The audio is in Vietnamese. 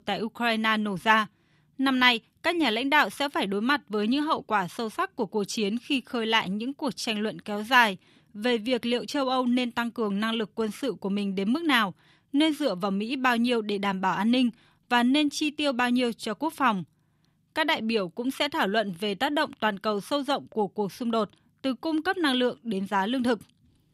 tại ukraine nổ ra năm nay các nhà lãnh đạo sẽ phải đối mặt với những hậu quả sâu sắc của cuộc chiến khi khơi lại những cuộc tranh luận kéo dài về việc liệu châu âu nên tăng cường năng lực quân sự của mình đến mức nào nên dựa vào mỹ bao nhiêu để đảm bảo an ninh và nên chi tiêu bao nhiêu cho quốc phòng. Các đại biểu cũng sẽ thảo luận về tác động toàn cầu sâu rộng của cuộc xung đột từ cung cấp năng lượng đến giá lương thực.